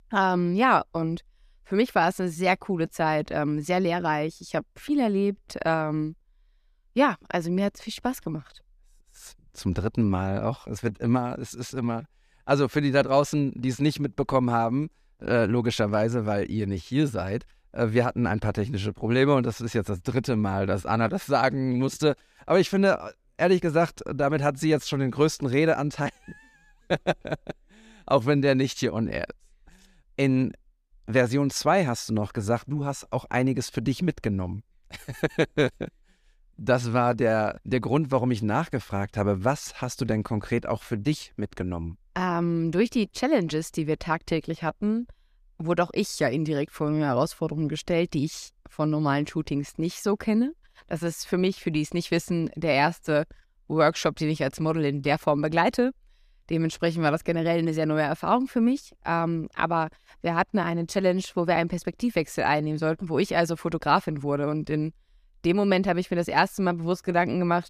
Ähm, ja, und für mich war es eine sehr coole Zeit, ähm, sehr lehrreich. Ich habe viel erlebt. Ähm, ja, also, mir hat es viel Spaß gemacht. Zum dritten Mal auch. Es wird immer, es ist immer. Also, für die da draußen, die es nicht mitbekommen haben. Äh, logischerweise, weil ihr nicht hier seid. Äh, wir hatten ein paar technische Probleme und das ist jetzt das dritte Mal, dass Anna das sagen musste. Aber ich finde, ehrlich gesagt, damit hat sie jetzt schon den größten Redeanteil. auch wenn der nicht hier unehrlich ist. In Version 2 hast du noch gesagt, du hast auch einiges für dich mitgenommen. Das war der, der Grund, warum ich nachgefragt habe. Was hast du denn konkret auch für dich mitgenommen? Ähm, durch die Challenges, die wir tagtäglich hatten, wurde auch ich ja indirekt vor Herausforderungen gestellt, die ich von normalen Shootings nicht so kenne. Das ist für mich, für die es nicht wissen, der erste Workshop, den ich als Model in der Form begleite. Dementsprechend war das generell eine sehr neue Erfahrung für mich. Ähm, aber wir hatten eine Challenge, wo wir einen Perspektivwechsel einnehmen sollten, wo ich also Fotografin wurde und in in dem Moment habe ich mir das erste Mal bewusst Gedanken